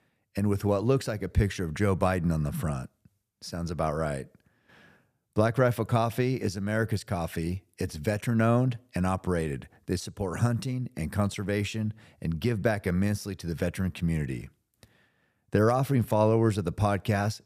and with what looks like a picture of Joe Biden on the front. Sounds about right. Black Rifle Coffee is America's coffee. It's veteran owned and operated. They support hunting and conservation and give back immensely to the veteran community. They're offering followers of the podcast